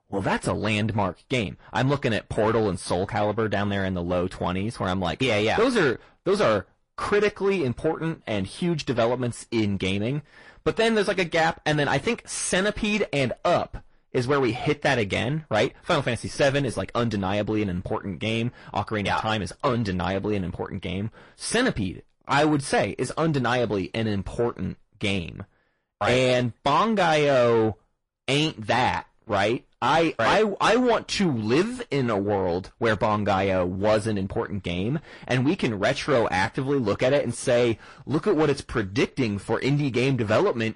well, that's a landmark game. I'm looking at Portal and Soul Calibur down there in the low 20s, where I'm like, yeah, yeah. Those are those are critically important and huge developments in gaming. But then there's like a gap. And then I think Centipede and Up is where we hit that again, right? Final Fantasy VII is like undeniably an important game. Ocarina of yeah. Time is undeniably an important game. Centipede, I would say, is undeniably an important game. Right? Right. And Bongayo ain't that. Right? I, right. I I want to live in a world where Bongaio was an important game and we can retroactively look at it and say, look at what it's predicting for indie game development